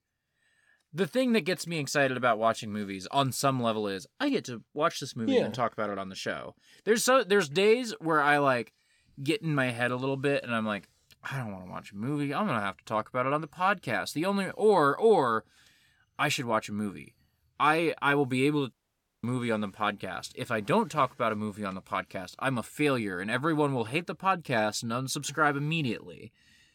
the thing that gets me excited about watching movies on some level is I get to watch this movie yeah. and talk about it on the show. There's so there's days where I like get in my head a little bit and I'm like I don't want to watch a movie I'm going to have to talk about it on the podcast. The only or or I should watch a movie I, I will be able to movie on the podcast. If I don't talk about a movie on the podcast, I'm a failure, and everyone will hate the podcast and unsubscribe immediately.